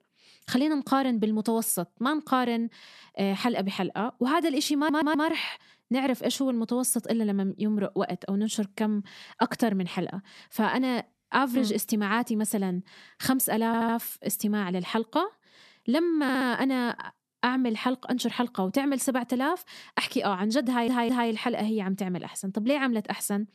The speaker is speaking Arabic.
خلينا نقارن بالمتوسط ما نقارن حلقه بحلقه وهذا الإشي ما رح نعرف ايش هو المتوسط الا لما يمرق وقت او ننشر كم اكثر من حلقه فانا افرج استماعاتي مثلا خمس ألاف استماع للحلقة لما أنا أعمل حلقة أنشر حلقة وتعمل سبعة ألاف أحكي آه عن جد هاي الحلقة هي عم تعمل أحسن طب ليه عملت أحسن